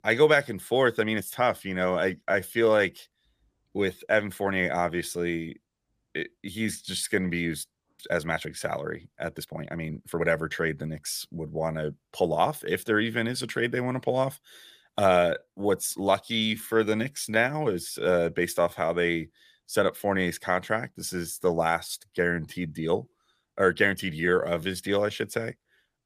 I go back and forth. I mean, it's tough, you know. I, I feel like with Evan Fournier, obviously, it, he's just going to be used as matching salary at this point. I mean, for whatever trade the Knicks would want to pull off, if there even is a trade they want to pull off. Uh, what's lucky for the Knicks now is uh, based off how they set up Fournier's contract. This is the last guaranteed deal or guaranteed year of his deal, I should say. Uh,